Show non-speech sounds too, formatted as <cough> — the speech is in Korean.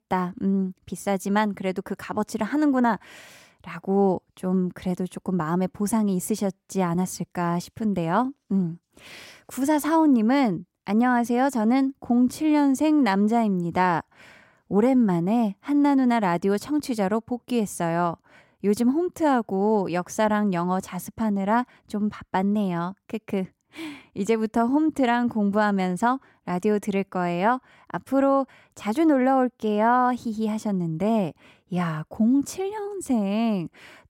음, 비싸지만 그래도 그 값어치를 하는구나. 라고 좀 그래도 조금 마음의 보상이 있으셨지 않았을까 싶은데요. 음. 9445님은 안녕하세요. 저는 07년생 남자입니다. 오랜만에 한나누나 라디오 청취자로 복귀했어요. 요즘 홈트하고 역사랑 영어 자습하느라 좀 바빴네요. 크크. <laughs> 이제부터 홈트랑 공부하면서 라디오 들을 거예요. 앞으로 자주 놀러 올게요. 히히 하셨는데 야 (07년생)